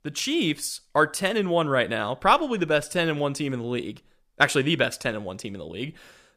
The Chiefs are 10 and one right now, probably the best 10 and one team in the league. Actually, the best 10 and one team in the league.